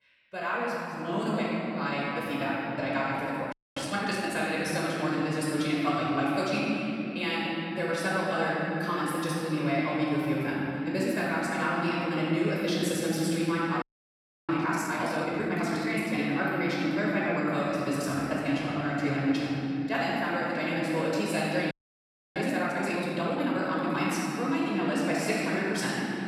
But I was blown away by the feedback that I got after the course. One participant said that it was so much more than business coaching, it felt like life coaching. And there were several other Comments that just blew me away. I'll read you a few of them. In business bedrocks, I not only implemented new efficient systems to streamline and automate tasks, I also improved my customers' experience, expanded my marketing reach, and clarified my workflow as the business owner. That's Angela, owner of Treeline Enrichment. Devin, founder of the Dynamic School OT, said during business bedrocks, I was able to double my number of ongoing clients. Grow my email list by